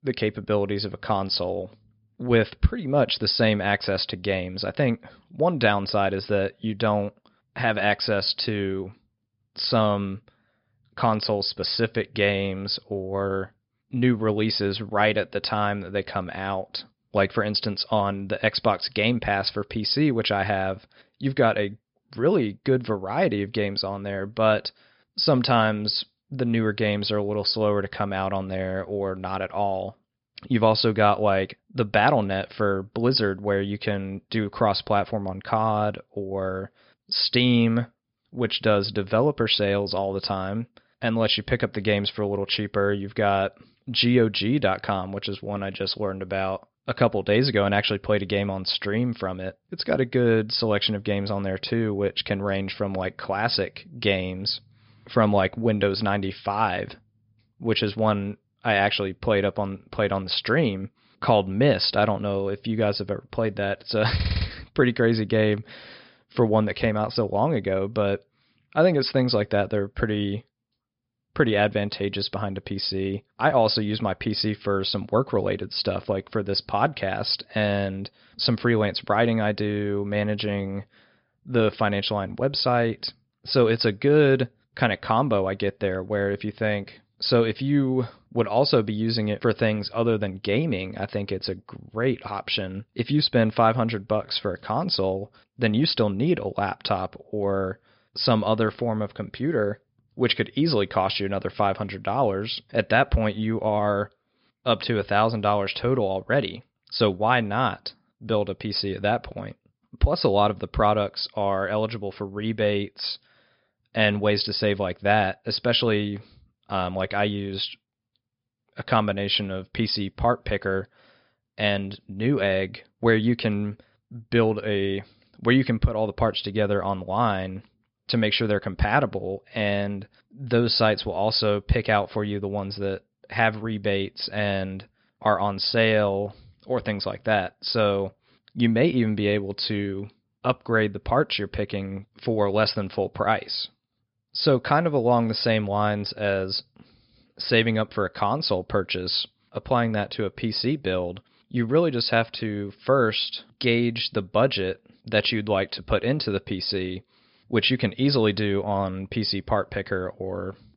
the capabilities of a console. With pretty much the same access to games, I think one downside is that you don't have access to some console specific games or new releases right at the time that they come out. Like, for instance, on the Xbox Game Pass for PC, which I have, you've got a really good variety of games on there, but sometimes the newer games are a little slower to come out on there or not at all. You've also got like the battle net for Blizzard, where you can do cross-platform on COD or Steam, which does developer sales all the time, unless you pick up the games for a little cheaper. You've got GOG.com, which is one I just learned about a couple of days ago, and actually played a game on stream from it. It's got a good selection of games on there too, which can range from like classic games from like Windows ninety five, which is one I actually played up on played on the stream called Mist. I don't know if you guys have ever played that. It's a pretty crazy game for one that came out so long ago, but I think it's things like that that're pretty pretty advantageous behind a PC. I also use my PC for some work-related stuff like for this podcast and some freelance writing I do managing the financial line website. So it's a good kind of combo I get there where if you think so if you would also be using it for things other than gaming, I think it's a great option. If you spend 500 bucks for a console, then you still need a laptop or some other form of computer, which could easily cost you another $500. At that point, you are up to $1000 total already. So why not build a PC at that point? Plus a lot of the products are eligible for rebates and ways to save like that, especially um, like i used a combination of pc part picker and newegg where you can build a where you can put all the parts together online to make sure they're compatible and those sites will also pick out for you the ones that have rebates and are on sale or things like that so you may even be able to upgrade the parts you're picking for less than full price so kind of along the same lines as saving up for a console purchase, applying that to a PC build, you really just have to first gauge the budget that you'd like to put into the PC, which you can easily do on PC Part Picker or